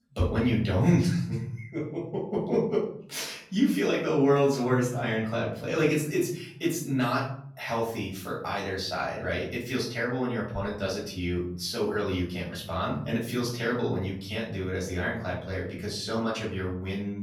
But when you don't. you feel like the world's worst ironclad player like it's it's it's not healthy for either side right it feels terrible when your opponent does it to you so early you can't respond and it feels terrible when you can't do it as the ironclad player because so much of your win